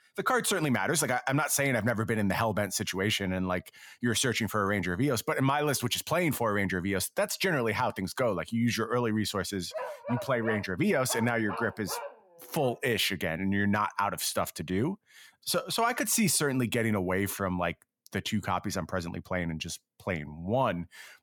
the card certainly matters like I, i'm not saying i've never been in the hellbent situation and like you're searching for a ranger of eos but in my list which is playing for a ranger of eos that's generally how things go like you use your early resources you play ranger of eos and now your grip is full-ish again and you're not out of stuff to do so so i could see certainly getting away from like the two copies i'm presently playing and just playing one